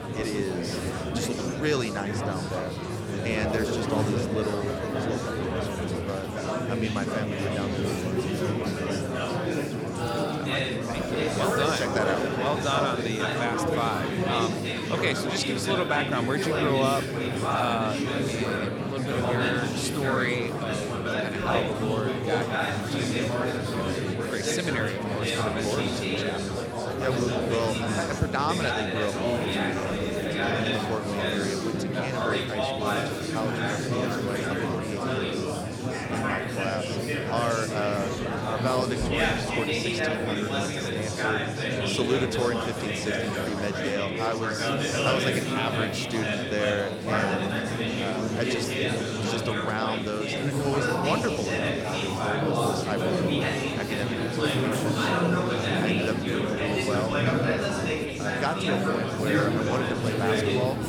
it is yeah. it just looks really nice down there and there's just all these little these little type of restaurants but uh, me and my family were down there a few months ago and Pite and slice is, is where we went i like it thank yeah. you yeah. well done check that out well done on the uh, fast five um, okay so just give us a little background where'd you grow up uh, and, and a little bit of your story of kind of how the lord got you to you know Grace Seminary, of course, but eventually course. to the chapel. Yeah, we, well, I, I predominantly grew up in Fort Wayne, uh, in the Fort Wayne area. Went to Canterbury High School, which is a college preparatory school. I Had about forty-eight kids in my class. Our uh, our valedictorian scored a sixteen hundred and went to Stanford. Salutatorian fifteen sixteen pre med Yale. I was I was like an average student there, and uh, I just. I was just around those and what was wonderful about that is there was this high bar for academic expectations uh, i ended up doing really well and uh, uh, got to a point where i wanted to play basketball